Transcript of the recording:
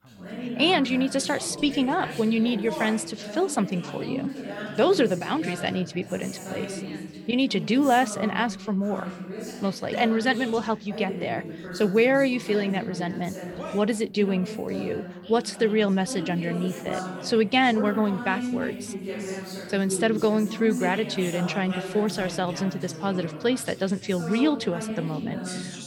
And you need to start speaking up when you need your friends to fulfill something for you. Those are the boundaries that need to be put into place. You need to do less and ask for more, mostly. And resentment will help you get there. So, where are you feeling that resentment? What is it doing for you? What's the real message underneath it? So, again, we're going backwards. So, instead of going through gratitude and trying to force ourselves into this positive place that doesn't feel real to us at the moment,